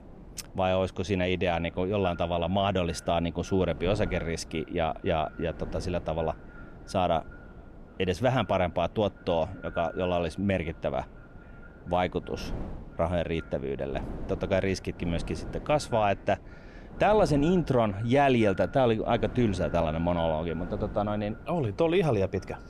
vai olisiko siinä idea niin kuin jollain tavalla mahdollistaa niin kuin suurempi osakeriski ja, ja, ja tota sillä tavalla saada edes vähän parempaa tuottoa, joka, jolla olisi merkittävä vaikutus rahojen riittävyydelle totta kai riskitkin myöskin sitten kasvaa, että tällaisen intron jäljeltä, tämä oli aika tylsä tällainen monologi, mutta tota, noin Oli. Tuo oli ihan liian pitkä.